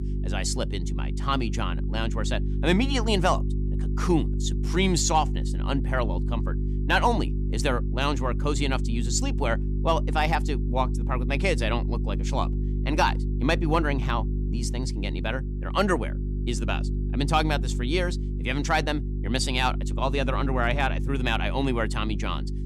as I slip into my Tommy John loungewear set. I'm immediately enveloped in a cocoon of supreme softness and unparalleled comfort. Not only is their loungewear cozy enough to use as sleepwear, well, if I have to walk to the park with my kids, I don't look like a schlub. And guys, you might be wondering how these things can get any better. They're underwear. Is the best. I've been talking about this for years. If you haven't tried them, you're missing out. I took all the other underwear I had, I threw them out. I only wear Tommy John's.